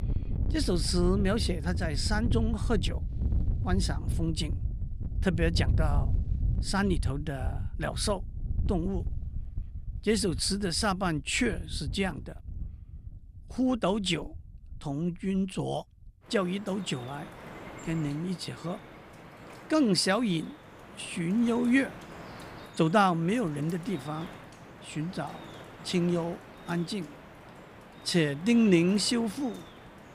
这首词描写他在山中喝酒、观赏风景，特别讲到山里头的鸟兽动物。这首词的下半阙是这样的：“呼斗酒。”同君酌，叫一斗酒来，跟您一起喝。更小饮寻幽月，走到没有人的地方，寻找清幽安静。且叮咛修复